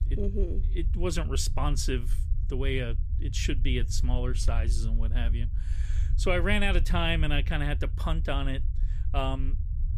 it, mm-hmm. it wasn't responsive. The way it should be at smaller sizes and what have you. So I ran out of time and I kind of had to punt on it. Um,